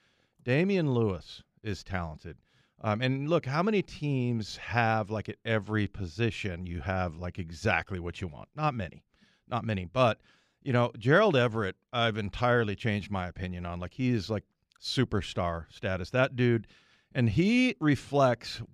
Damian Lewis is talented. Um, and look, how many teams have like at every position you have like exactly what you want? Not many, not many. But you know Gerald Everett, I've entirely changed my opinion on. Like he is like superstar status. That dude, and he reflects